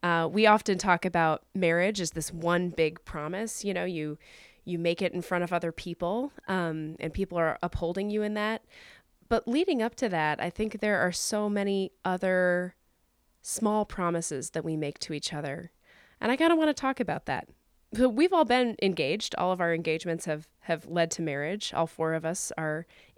Uh, we often talk about marriage as this one big promise. You know, you, you make it in front of other people um, and people are upholding you in that. But leading up to that, I think there are so many other small promises that we make to each other. And I kind of want to talk about that. So we've all been engaged. All of our engagements have, have led to marriage. All four of us are